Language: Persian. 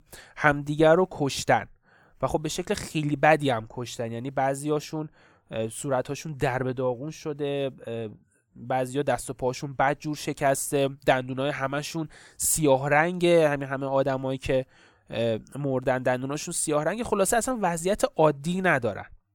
همدیگر رو کشتن و خب به شکل خیلی بدی هم کشتن یعنی بعضی هاشون صورت هاشون درب داغون شده بعضی ها دست و پاهاشون بد جور شکسته دندون های همشون سیاه رنگه همین همه آدمایی که مردن دندوناشون سیاه رنگ خلاصه اصلا وضعیت عادی ندارن